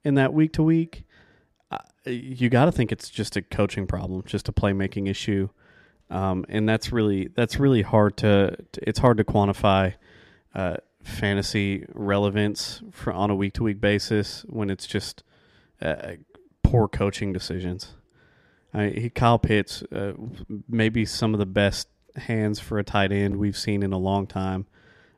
in that week to week. You got to think it's just a coaching problem, just a playmaking issue. Um, and that's really that's really hard to it's hard to quantify uh, fantasy relevance for on a week to week basis when it's just uh, poor coaching decisions. he I mean, Kyle Pitts, uh, maybe some of the best hands for a tight end we've seen in a long time